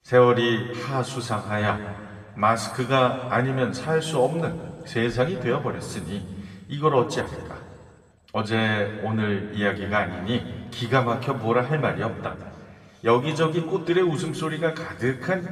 세월이 하수상하야 마스크가 아니면 살수 없는 세상이 되어버렸으니 이걸 어찌할까 어제 오늘 이야기가 아니니 기가 막혀 뭐라 할 말이 없다 여기저기 꽃들의 웃음소리가 가득한